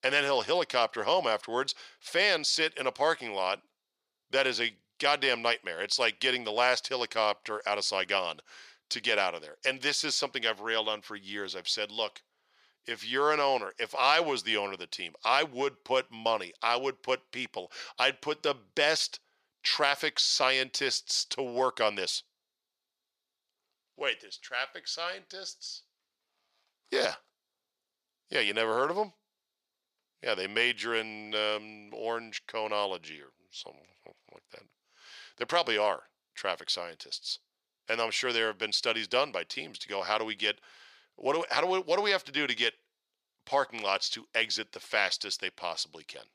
and then he'll helicopter home afterwards, fans sit in a parking lot. That is a goddamn nightmare. It's like getting the last helicopter out of Saigon to get out of there. And this is something I've railed on for years. I've said, look, if you're an owner, if I was the owner of the team, I would put money, I would put people, I'd put the best traffic scientists to work on this. Wait, there's traffic scientists? Yeah. Yeah. You never heard of them? Yeah, they major in um, orange conology or something like that. There probably are traffic scientists. And I'm sure there have been studies done by teams to go, how do we get, what do we, how do we, what do we have to do to get parking lots to exit the fastest they possibly can?